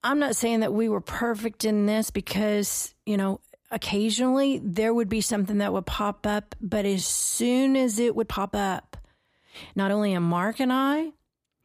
I'm not saying that we were perfect in this because you know, occasionally there would be something that would pop up, but as soon as it would pop up. Not only in Mark and I,